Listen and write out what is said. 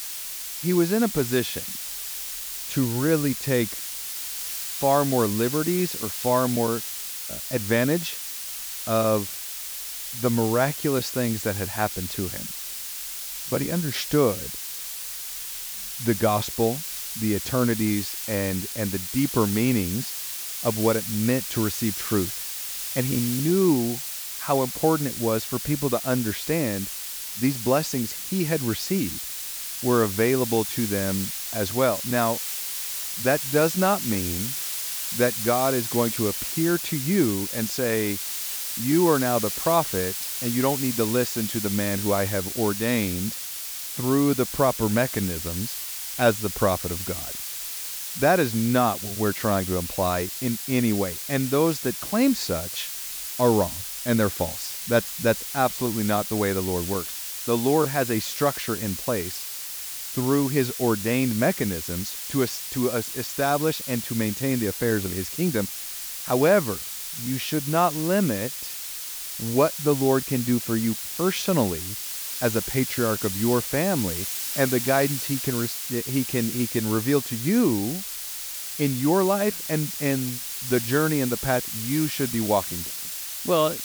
he was in a position to really take far more liberties or far more uh, advantage of the miraculous things that had happened to him. But he understood the gospel the eternities and and the deeper meanings of what it meant to receive truth and he knew how important it was for people to understand these blessings he had received were available to them as well now that does not mean that god is going to appear to you and say you are now the prophet and you don't need to listen to the man who i have ordained through the proper mechanisms as the prophet of God. That is not what we're trying to imply in any way, and those that claim such are wrong and they're false. That's that's absolutely not the way the Lord works. The Lord has a structure in place through his ordained mechanisms to us, to us establish and to maintain the affairs of his kingdom. However, you should not limit what the Lord can do for you personally as a patriarch of your family and the guidance he can re- he can he can reveal to you in your life and and the journey and the path you should be walking down. Well,